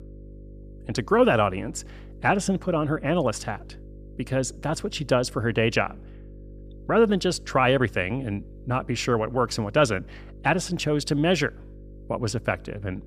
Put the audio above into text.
and to grow that audience addison put on her analyst hat because that's what she does for her day job Rather than just try everything and not be sure what works and what doesn't, Addison chose to measure what was effective and